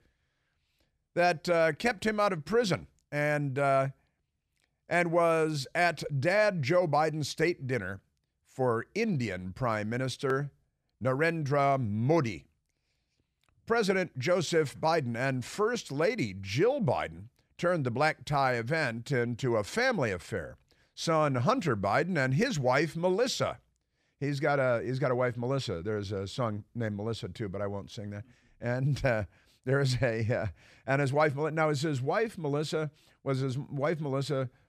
that uh, kept him out of prison and. Uh, and was at dad joe biden's state dinner for indian prime minister narendra modi president joseph biden and first lady jill biden turned the black tie event into a family affair son hunter biden and his wife melissa he's got a he's got a wife melissa there's a song named melissa too but i won't sing that and uh, There is a uh, and his wife now is his wife Melissa was his wife Melissa